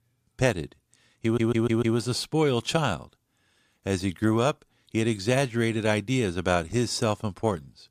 petted he was a spoiled child as he grew up he had exaggerated ideas about his self-importance